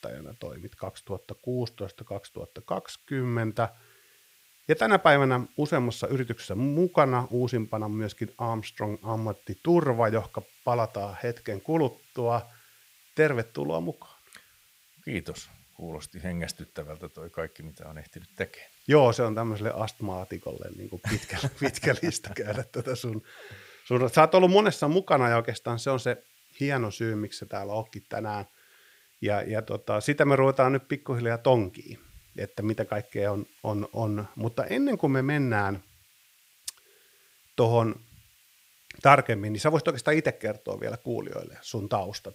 toimit 2016-2020. Ja tänä päivänä useammassa yrityksessä mukana uusimpana myöskin Armstrong Ammattiturva, joka palataan hetken kuluttua. Tervetuloa mukaan. Kiitos. Kuulosti hengästyttävältä toi kaikki, mitä on ehtinyt tekemään. Joo, se on tämmöiselle astmaatikolle niin kuin pitkä, pitkä lista käydä tätä tuota ollut monessa mukana ja oikeastaan se on se hieno syy, miksi sä täällä ootki tänään. Ja, ja tota, sitä me ruvetaan nyt pikkuhiljaa tonkiin, että mitä kaikkea on. on, on. Mutta ennen kuin me mennään tuohon tarkemmin, niin sä voisit oikeastaan itse kertoa vielä kuulijoille sun